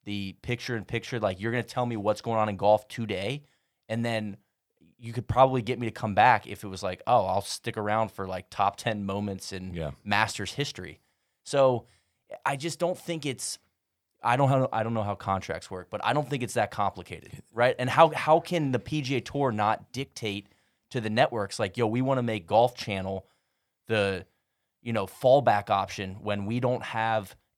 the picture in picture, like you're gonna tell me what's going on in golf today, and then you could probably get me to come back if it was like, oh, I'll stick around for like top ten moments in yeah. Masters history. So I just don't think it's, I don't, have, I don't know how contracts work, but I don't think it's that complicated, right? And how how can the PGA Tour not dictate to the networks like, yo, we want to make Golf Channel the, you know, fallback option when we don't have